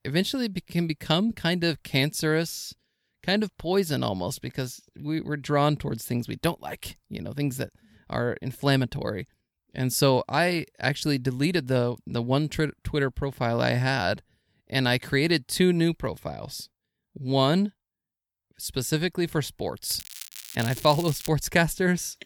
eventually, it can become kind of cancerous, kind of poison almost, because we, we're drawn towards things we don't like, you know, things that are inflammatory. And so, I actually deleted the, the one tri- Twitter profile I had and I created two new profiles. One specifically for sports, and I follow sportscasters